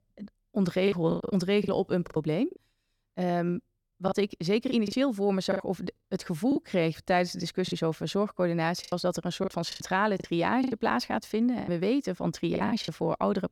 uh, ontregel, ontregelen op een probleem. Um, wat ik zeker initieel voor me zag of het gevoel kreeg tijdens de discussies over zorgcoördinatie was dat er een soort van centrale triage plaats gaat vinden. En we weten van triage voor oudere